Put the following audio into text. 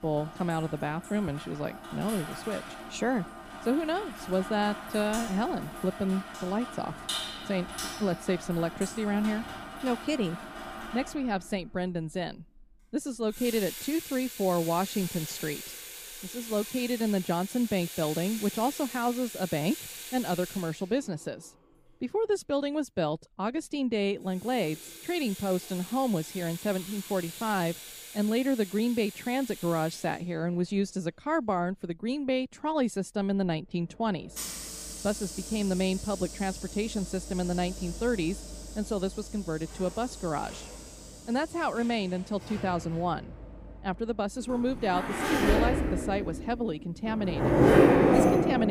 come out of the bathroom? And she was like, no, there's a switch. Sure. So who knows? Was that uh, Helen flipping the lights off, saying, let's save some electricity around here? No kidding. Next, we have St. Brendan's Inn. This is located at 234 Washington Street. This is located in the Johnson Bank Building, which also houses a bank and other commercial businesses. Before this building was built, Augustine de Langlade's trading post and home was here in 1745, and later the Green Bay Transit Garage sat here and was used as a car barn for the Green Bay Trolley System in the 1920s. Buses became the main public transportation system in the 1930s, and so this was converted to a bus garage. And that's how it remained until 2001. After the buses were moved out, the city realized that the site was heavily contaminated. This